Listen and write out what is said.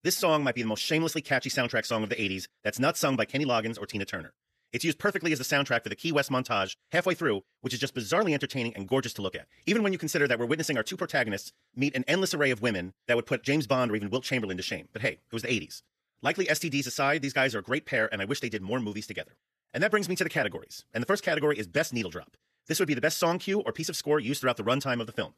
This song might be the most shamelessly catchy soundtrack song of the 80s that's not sung by Kenny Loggins or Tina Turner. It's used perfectly as the soundtrack for the Key West montage halfway through. Which is just bizarrely entertaining and gorgeous to look at. Even when you consider that we're witnessing our two protagonists meet an endless array of women that would put James Bond or even Wilt Chamberlain to shame. But hey, it was the 80s. Likely STDs aside, these guys are a great pair, and I wish they did more movies together. And that brings me to the categories. And the first category is Best Needle Drop. This would be the best song cue or piece of score used throughout the runtime of the film.